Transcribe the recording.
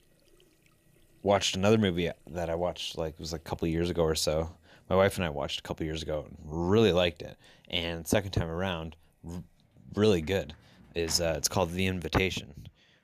watched another movie that I watched like it was like a couple of years ago or so. My wife and I watched a couple years ago and really liked it and second time around r- really good is uh, it's called The Invitation